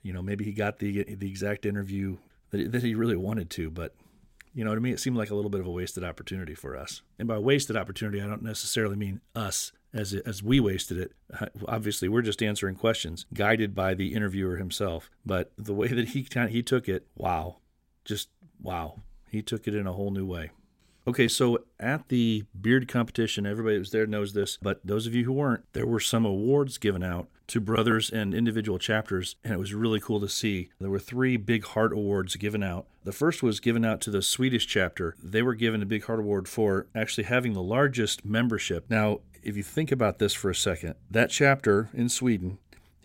you know maybe he got the the exact interview. That he really wanted to, but you know, to I me mean? it seemed like a little bit of a wasted opportunity for us. And by wasted opportunity, I don't necessarily mean us as as we wasted it. Obviously, we're just answering questions guided by the interviewer himself. But the way that he kind he took it, wow, just wow, he took it in a whole new way. Okay, so at the beard competition, everybody that was there knows this, but those of you who weren't, there were some awards given out. To brothers and individual chapters. And it was really cool to see there were three big heart awards given out. The first was given out to the Swedish chapter. They were given a big heart award for actually having the largest membership. Now, if you think about this for a second, that chapter in Sweden